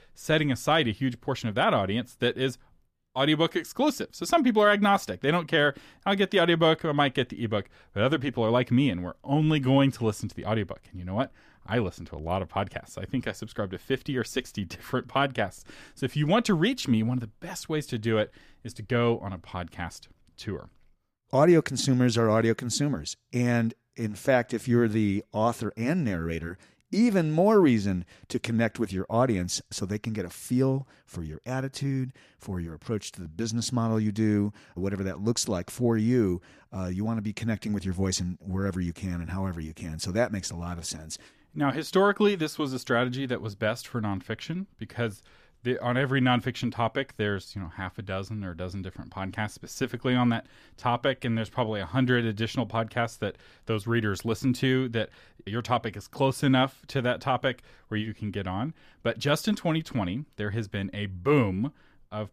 setting aside a huge portion of that audience that is. Audiobook exclusive. So, some people are agnostic. They don't care. I'll get the audiobook or I might get the ebook. But other people are like me and we're only going to listen to the audiobook. And you know what? I listen to a lot of podcasts. I think I subscribe to 50 or 60 different podcasts. So, if you want to reach me, one of the best ways to do it is to go on a podcast tour. Audio consumers are audio consumers. And in fact, if you're the author and narrator, even more reason to connect with your audience so they can get a feel for your attitude, for your approach to the business model you do, or whatever that looks like for you uh, you want to be connecting with your voice and wherever you can and however you can, so that makes a lot of sense now historically, this was a strategy that was best for nonfiction because the, on every nonfiction topic there's you know half a dozen or a dozen different podcasts specifically on that topic and there's probably a hundred additional podcasts that those readers listen to that your topic is close enough to that topic where you can get on but just in 2020 there has been a boom of